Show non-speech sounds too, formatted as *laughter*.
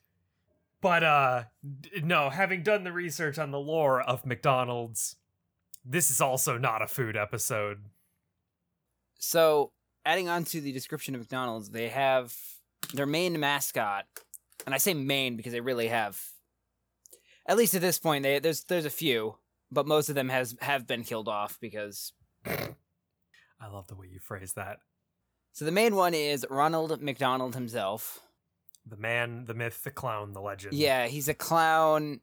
But uh d- no, having done the research on the lore of McDonald's. This is also not a food episode. So, adding on to the description of McDonald's, they have their main mascot. And I say main because they really have at least at this point they there's there's a few, but most of them has have been killed off because *laughs* I love the way you phrase that. So the main one is Ronald McDonald himself. The man, the myth, the clown, the legend. yeah, he's a clown.